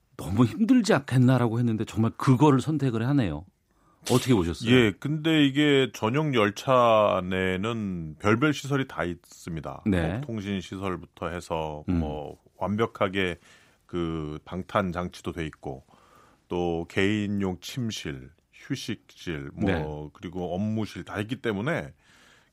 너무 힘들지 않겠나라고 했는데 정말 그거를 선택을 하네요. 어떻게 보셨어요? 예. 근데 이게 전용 열차 안에는 별별 시설이 다 있습니다. 네. 뭐, 통신 시설부터 해서 음. 뭐 완벽하게 그 방탄 장치도 돼 있고 또 개인용 침실, 휴식실, 뭐 네. 그리고 업무실 다 있기 때문에